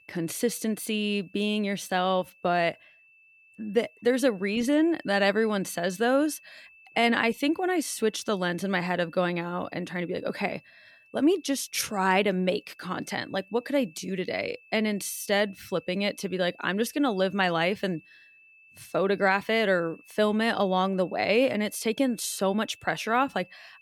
consistency being yourself but th- there's a reason that everyone says those and i think when i switch the lens in my head of going out and trying to be like okay let me just try to make content like what could i do today and instead flipping it to be like i'm just gonna live my life and Photograph it or film it along the way, and it's taken so much pressure off. Like,